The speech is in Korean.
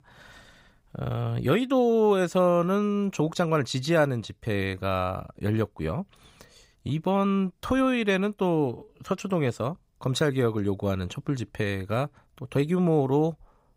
어, 여의도에서는 조국 장관을 지지하는 집회가 열렸고요. 이번 토요일에는 또 서초동에서 검찰개혁을 요구하는 촛불 집회가 또 대규모로